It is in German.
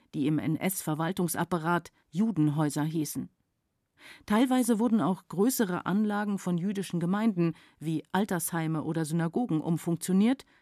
die im NS-Verwaltungsapparat Judenhäuser hießen. Teilweise wurden auch größere Anlagen von jüdischen Gemeinden wie Altersheime oder Synagogen umfunktioniert,